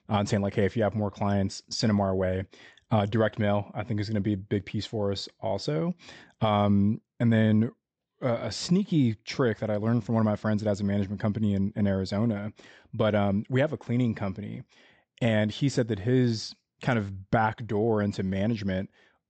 uh, and saying, like, hey, if you have more clients, send them our way. Uh, direct mail, I think, is going to be a big piece for us also. Um, and then, uh, a sneaky trick that I learned from one of my friends that has a management company in, in Arizona. But um, we have a cleaning company. And he said that his kind of back door into management